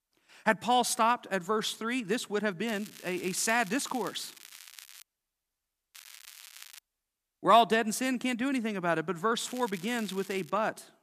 Had Paul stopped at verse 3, this would have been a, a sad discourse. We're all dead in sin, can't do anything about it. But verse 4 begins with a but.